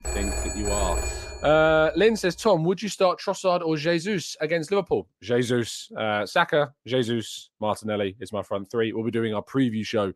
think that you are. Uh, Lynn says, Tom, would you start Trossard or Jesus against Liverpool? Jesus, uh, Saka, Jesus, Martinelli is my front three. We'll be doing our preview show